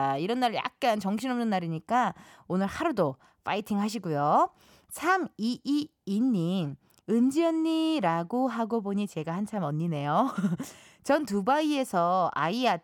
이런 날 약간 정신없는 날이니까 오늘 하루도 파이팅 하시고요. 3222님 은지 언니라고 하고 보니 제가 한참 언니네요. 전 두바이에서 아이